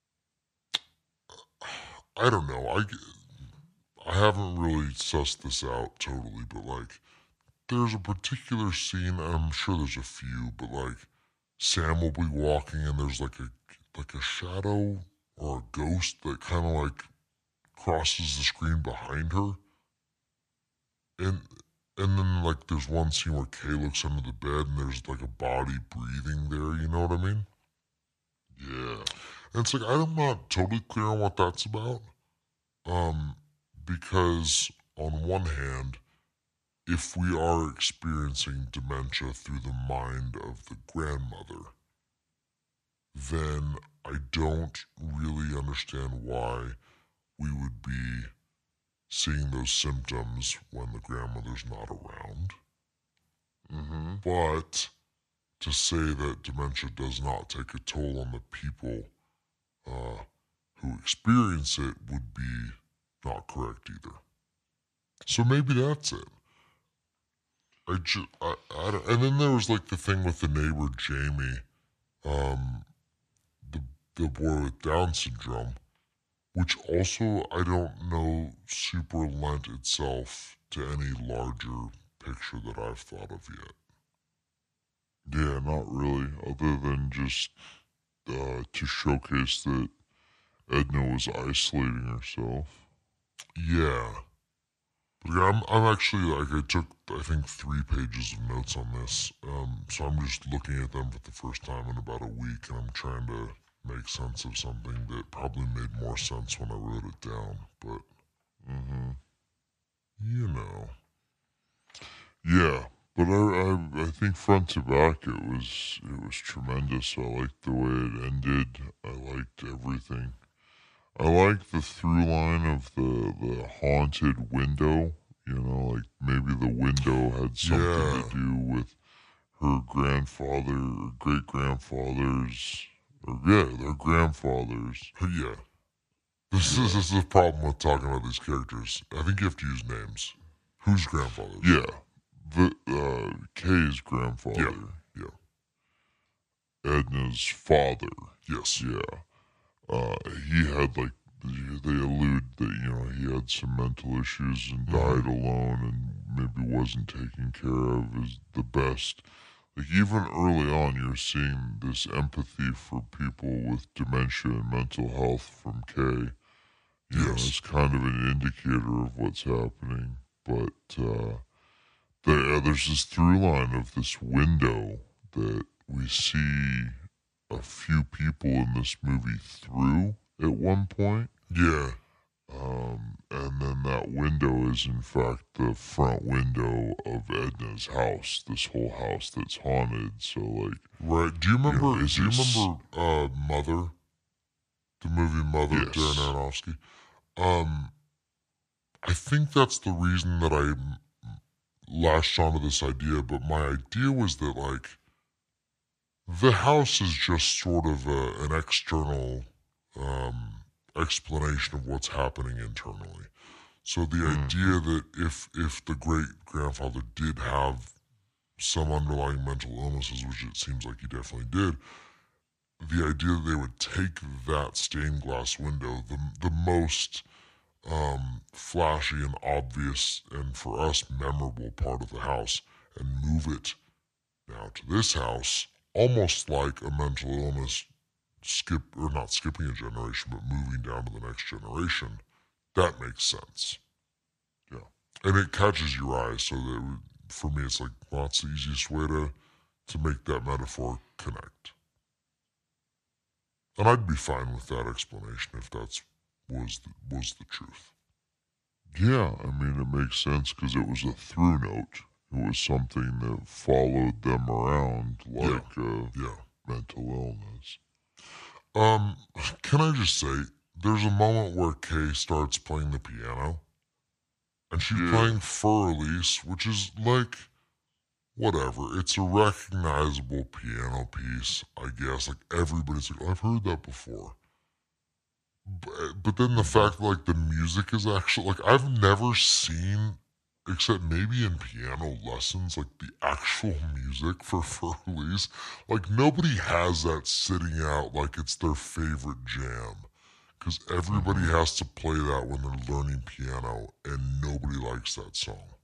I don't know. I I haven't really sussed this out totally, but like there's a particular scene and I'm sure there's a few but like sam will be walking and there's like a like a shadow or a ghost that kind of like crosses the screen behind her and and then like there's one scene where kay looks under the bed and there's like a body breathing there you know what i mean yeah and it's like i'm not totally clear on what that's about um, because on one hand if we are experiencing dementia through the mind of the grandmother then i don't really understand why we would be seeing those symptoms when the grandmother's not around mm-hmm. but to say that dementia does not take a toll on the people uh, who experience it would be not correct either. So maybe that's it. I just I, I and then there was like the thing with the neighbor Jamie, um, the the boy with Down syndrome, which also I don't know super lent itself to any larger picture that I've thought of yet. Yeah, not really. Other than just uh, to showcase that Edna was isolating herself. Yeah. But again, I'm, I'm actually like I took I think three pages of notes on this. Um, so I'm just looking at them for the first time in about a week and I'm trying to make sense of something that probably made more sense when I wrote it down. But mm-hmm. you know. Yeah, but I, I, I think front to back it was it was tremendous. I liked the way it ended. I liked everything. I like the through line of the the haunted window, you know, like maybe the window had something yeah. to do with her grandfather or great grandfather's or yeah, their grandfathers. Her, yeah. This, yeah. is, this is the problem with talking about these characters i think you have to use names Who's grandfather yeah the uh kay's grandfather yeah. yeah edna's father yes yeah uh he had like they allude that you know he had some mental issues and died mm-hmm. alone and maybe wasn't taken care of as the best like even early on you're seeing this empathy for people with dementia and mental health from kay yeah it's kind of an indicator of what's happening but uh there's this through line of this window that we see a few people in this movie through at one point. Yeah. Um and then that window is in fact the front window of Edna's house, this whole house that's haunted. So like Right. Do you remember you know, is do this... you remember uh Mother? The movie Mother yes. of Darren Aronofsky. Um I think that's the reason that I m- latched onto this idea, but my idea was that like the house is just sort of a, an external um explanation of what's happening internally. So the mm-hmm. idea that if if the great grandfather did have some underlying mental illnesses, which it seems like he definitely did, the idea that they would take that stained glass window, the, the most um, flashy and obvious and for us memorable part of the house and move it now to this house, almost like a mental illness skip or not skipping a generation, but moving down to the next generation. That makes sense. Yeah. And it catches your eye. So that for me, it's like, well, that's the easiest way to, to make that metaphor connect. And I'd be fine with that explanation. If that's was, the, was the truth. Yeah, I mean it makes sense because it was a through note. It was something that followed them around like yeah, a yeah. mental illness. Um, can I just say there's a moment where Kay starts playing the piano, and she's yeah. playing Fur Elise, which is like whatever. It's a recognizable piano piece, I guess. Like everybody's like, I've heard that before. But, but then mm-hmm. the fact that like the music is actually like I've never seen except maybe in piano lessons like the actual music for Fur Elise. Like nobody has that sitting out like it's their favorite jam. Because everybody mm-hmm. has to play that when they're learning piano and nobody likes that song.